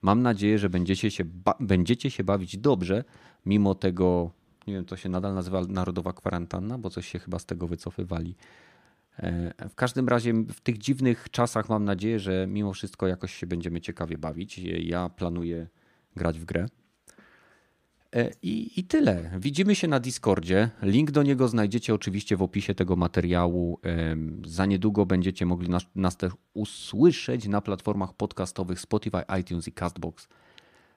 Mam nadzieję, że będziecie się, ba- będziecie się bawić dobrze, mimo tego, nie wiem, to się nadal nazywa narodowa kwarantanna, bo coś się chyba z tego wycofywali. W każdym razie, w tych dziwnych czasach, mam nadzieję, że mimo wszystko jakoś się będziemy ciekawie bawić. Ja planuję grać w grę. I, I tyle. Widzimy się na Discordzie. Link do niego znajdziecie oczywiście w opisie tego materiału. Za niedługo będziecie mogli nas, nas też usłyszeć na platformach podcastowych Spotify, iTunes i Castbox.